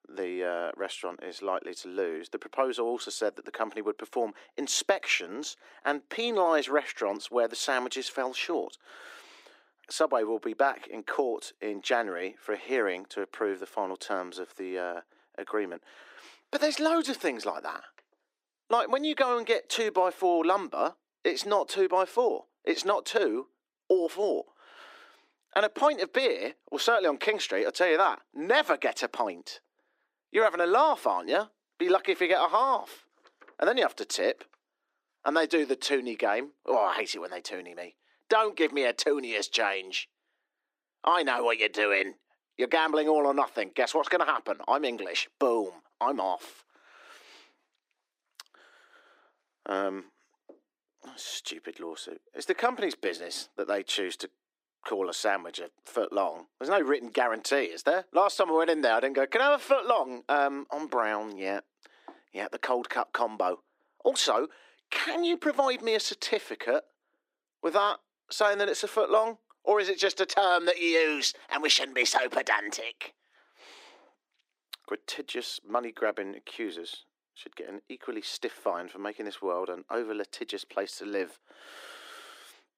the uh, restaurant is likely to lose. The proposal also said that the company would perform inspections and penalise restaurants where the sandwiches fell short. Subway will be back in court in January for a hearing to approve the final terms of the uh, agreement. But there's loads of things like that. Like when you go and get two by four lumber, it's not two by four. It's not two or four. And a pint of beer, well certainly on King Street, I'll tell you that, never get a pint. You're having a laugh, aren't you? Be lucky if you get a half. And then you have to tip. And they do the toonie game. Oh, I hate it when they toonie me. Don't give me a toonieus change. I know what you're doing. You're gambling all or nothing. Guess what's going to happen? I'm English. Boom. I'm off. Um, stupid lawsuit. It's the company's business that they choose to call a sandwich a foot long. There's no written guarantee, is there? Last time I went in there, I didn't go. Can I have a foot long on um, brown? Yeah, yeah. The cold cup combo. Also, can you provide me a certificate with that saying that it's a foot long? Or is it just a term that you use and we shouldn't be so pedantic? Gratigious money grabbing accusers should get an equally stiff fine for making this world an over litigious place to live.